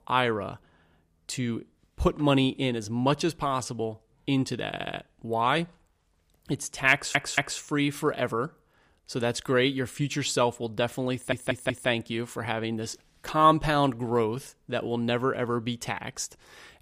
IRA to put money in as much as possible into that. Why? It's tax free forever. So, that's great. Your future self will definitely thank you for having this. Compound growth that will never ever be taxed.